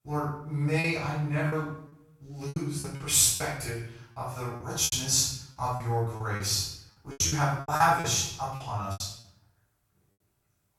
Lord, may I never lose the perspective of the richness of your grace which you have lavished upon us.